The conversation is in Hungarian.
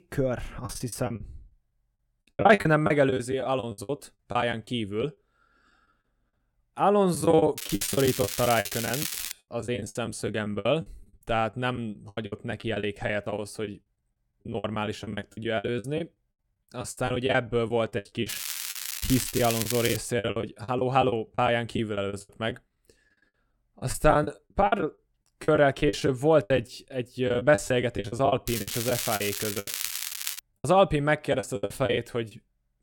kör, azt hiszem. nem megelőzi Alonzo-t pályán kívül. Alonso kiszorította Rijkenent az én szemszögemből, tehát nem hagyott neki elég helyet ahhoz, hogy normálisan meg tudja előzni. Aztán ugye ebből volt egy kis hiszti Alonso részéről, hogy halló, halló, pályán kívül előzött meg. Aztán pár körrel később volt egy, egy beszélgetés az Alpin és az FIA között. Az Alpin megkérdezte az fia hogy